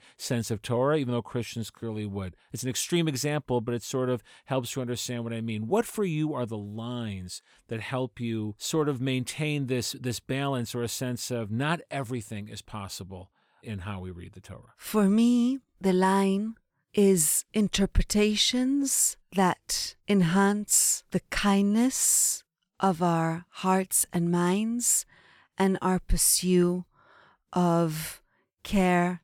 sense of Torah, even though Christians clearly would. It's an extreme example, but it sort of helps you understand what I mean. What for you are the lines that help you sort of maintain this this balance or a sense of not everything is possible in how we read the Torah? for me, the line. Is interpretations that enhance the kindness of our hearts and minds and our pursuit of care